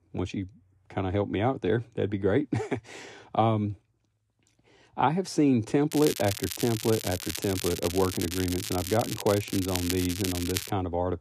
once you kind of help me out there, that'd be great. um, I have seen template after template after template of working agreements, and I've gotten questions on these and on this kind of